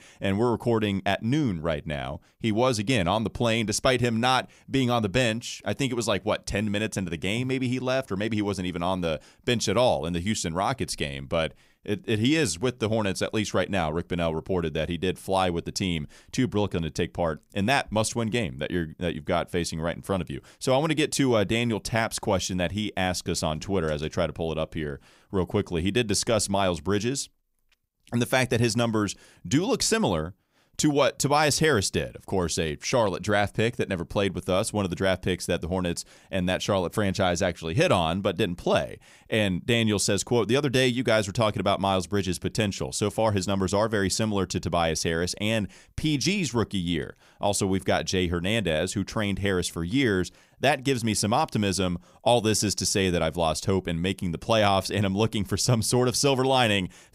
and we're recording at noon right now. He was again on the plane, despite him not being on the bench. I think it was like, what, 10 minutes into the game, maybe he left, or maybe he wasn't even on the bench at all in the Houston Rockets game, but. It, it, he is with the Hornets at least right now. Rick Bonnell reported that he did fly with the team to Brooklyn to take part in that must win game that, you're, that you've that you got facing right in front of you. So I want to get to uh, Daniel Tapp's question that he asked us on Twitter as I try to pull it up here real quickly. He did discuss Miles Bridges and the fact that his numbers do look similar to what tobias harris did of course a charlotte draft pick that never played with us one of the draft picks that the hornets and that charlotte franchise actually hit on but didn't play and daniel says quote the other day you guys were talking about miles bridges' potential so far his numbers are very similar to tobias harris and pg's rookie year also we've got jay hernandez who trained harris for years that gives me some optimism all this is to say that i've lost hope in making the playoffs and i'm looking for some sort of silver lining